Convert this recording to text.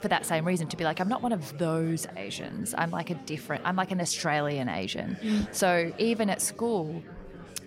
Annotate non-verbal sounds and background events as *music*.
for that same reason to be like i'm not one of those asians i'm like a different i'm like an australian asian *laughs* so even at school